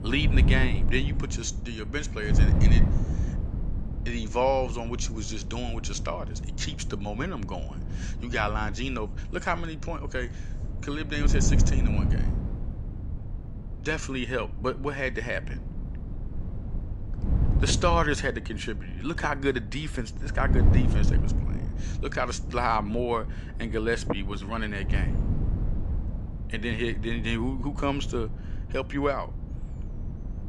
leading the game. Then you put your, your bench players in, and it. It evolves on what you was just doing with your starters. It keeps the momentum going. You got Longino. Look how many points. Okay, Calib Daniels had sixteen in one game. Definitely helped. But what had to happen? The starters had to contribute. Look how good the defense. This guy good defense they was playing. Look how the, how Moore and Gillespie was running that game. And then, he, then then who comes to help you out?